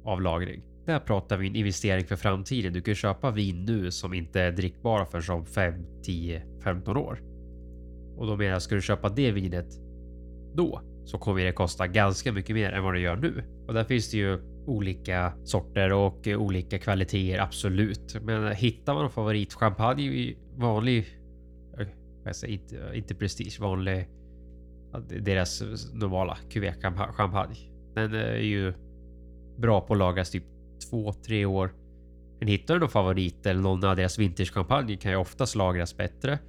av lagring. Där pratar vi om investering för framtiden. Du kan köpa vin nu som inte är drickbara för som 5, 10, 15 år. Och då menar jag, ska du köpa det vinet då så kommer det kosta ganska mycket mer än vad det gör nu och där finns det ju Olika sorter och olika kvaliteter, absolut. Men hittar man favorit favoritchampagne i vanlig... Vad jag säga, inte, inte prestige, vanlig... Deras normala QV-champagne. Den är ju bra på att lagras typ två, tre år. Men hittar du någon favorit eller någon av deras vintagechampagne kan ju oftast lagras bättre.